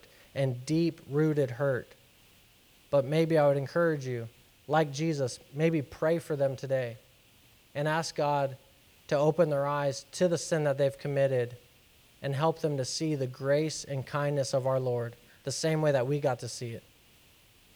and deep rooted hurt. But maybe I would encourage you, like Jesus, maybe pray for them today and ask God to open their eyes to the sin that they've committed and help them to see the grace and kindness of our Lord the same way that we got to see it.